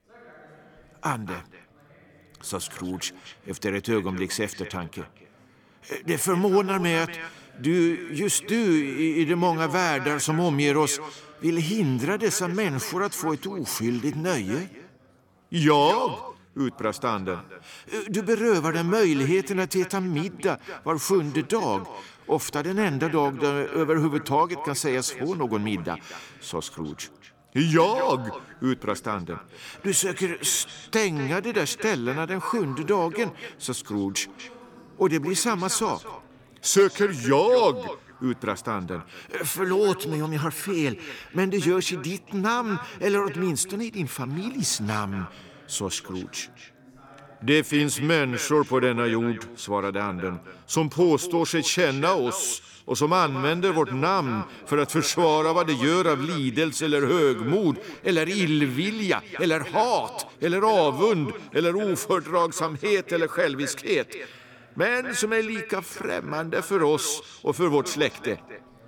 Ande, sa Scrooge efter ett ögonblicks eftertanke. Det förmånar mig att du, just du i de många världar som omger oss vill hindra dessa människor att få ett oskyldigt nöje. – Jag, utbrast Du berövar den möjligheten att äta middag var sjunde dag ofta den enda dag då överhuvudtaget kan sägas få någon middag, sa Scrooge. – Jag, utbrast Du söker stänga de där ställena den sjunde dagen, sa Scrooge. Och det blir samma sak. Söker jag? utbrast anden. Förlåt mig om jag har fel, men det görs i ditt namn eller åtminstone i din familjs namn, sa Scrooge. Det finns människor på denna jord, svarade anden, som påstår sig känna oss och som använder vårt namn för att försvara vad de gör av lidelse eller högmod eller illvilja eller hat eller avund eller ofördragsamhet eller själviskhet men som är lika främmande för oss och för vårt släkte